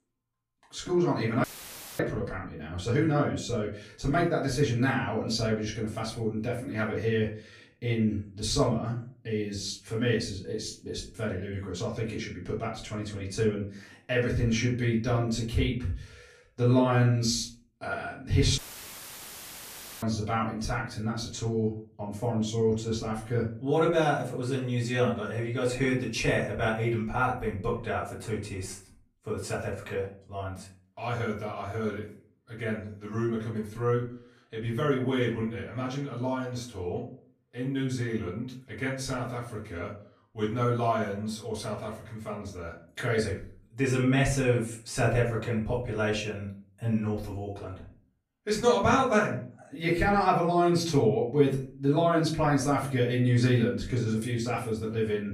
Schools aren't even open April, apparently now. So who knows? So to make that decision now and say we're just going to fast forward and definitely have it here in the summer is for me it's it's it's fairly ludicrous. I think it should be put back to 2022, and everything should be done to keep the Lions' uh, history Lions is about intact. And that's a tour on foreign soil to South Africa. What about if it was in New Zealand? Like, have you guys heard the chat about Eden Park being booked out for two tests? For the South Africa Lions. I heard that. I heard it again, the rumour coming through. It'd be very weird, wouldn't it? Imagine a Lions tour in New Zealand against South Africa with no Lions or South African fans there. Crazy. There's a massive South African population in north of Auckland. It's not about them. You cannot have a Lions tour with the Lions playing South Africa in New Zealand because there's a few Saffers that live in